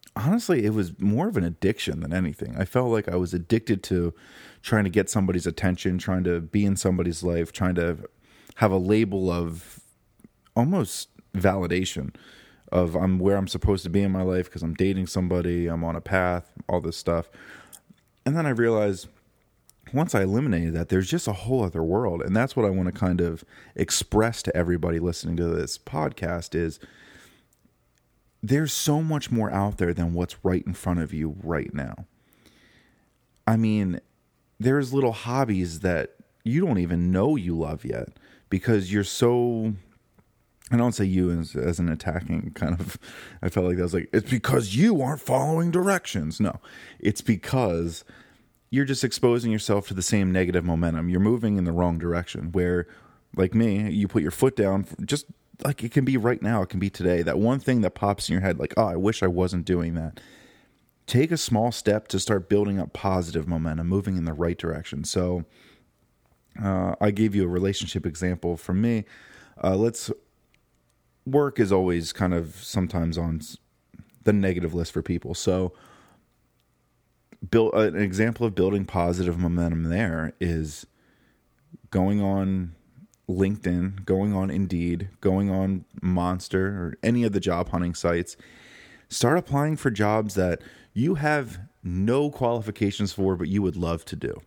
honestly, it was more of an addiction than anything. I felt like I was addicted to trying to get somebody's attention, trying to be in somebody's life, trying to have a label of almost validation of I'm where I'm supposed to be in my life because I'm dating somebody, I'm on a path, all this stuff. And then I realized once I eliminated that there's just a whole other world and that's what I want to kind of express to everybody listening to this podcast is there's so much more out there than what's right in front of you right now. I mean, there's little hobbies that you don't even know you love yet because you're so i don't say you as, as an attacking kind of i felt like that was like it's because you aren't following directions no it's because you're just exposing yourself to the same negative momentum you're moving in the wrong direction where like me you put your foot down just like it can be right now it can be today that one thing that pops in your head like oh i wish i wasn't doing that take a small step to start building up positive momentum moving in the right direction so uh, i gave you a relationship example from me uh, let's work is always kind of sometimes on the negative list for people. So build uh, an example of building positive momentum there is going on LinkedIn, going on Indeed, going on Monster or any of the job hunting sites. Start applying for jobs that you have no qualifications for but you would love to do.